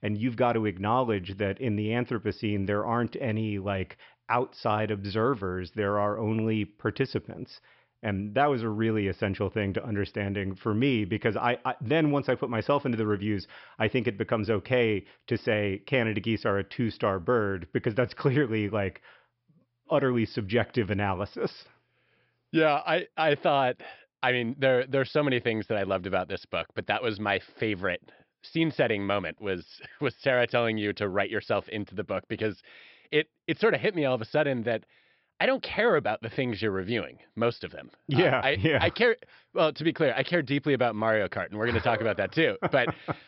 And you've got to acknowledge that in the Anthropocene, there aren't any like outside observers, there are only participants. And that was a really essential thing to understanding for me because I, I then, once I put myself into the reviews, I think it becomes okay to say Canada geese are a two star bird because that's clearly like. Utterly subjective analysis. Yeah, I, I thought, I mean, there, there are so many things that I loved about this book, but that was my favorite scene setting moment was, was Sarah telling you to write yourself into the book because it, it sort of hit me all of a sudden that I don't care about the things you're reviewing, most of them. Yeah. Uh, I, yeah. I care well, to be clear, I care deeply about Mario Kart, and we're gonna talk about that too. But